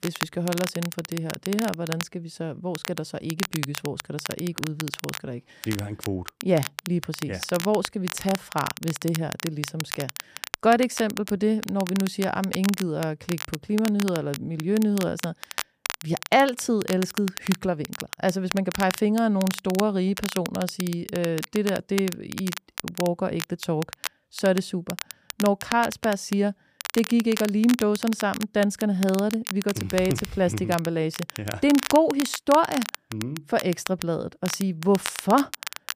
hvis vi skal holde os inden for det her det her, hvordan skal vi så, hvor skal der så ikke bygges, hvor skal der så ikke udvides, hvor skal der ikke... Fordi vi har en kvote. Ja, lige præcis. Ja. Så hvor skal vi tage fra, hvis det her det ligesom skal... Godt eksempel på det, når vi nu siger, at ingen gider at klikke på klimanyheder eller miljønyheder og sådan noget. Vi har altid elsket hyklervinkler. Altså hvis man kan pege fingre af nogle store, rige personer og sige, det der, det er, I walker ikke the talk, så er det super. Når Carlsberg siger, det gik ikke at lime dåserne sammen, danskerne hader det, vi går tilbage til plastikambalage. Yeah. Det er en god historie for ekstrabladet at sige, hvorfor?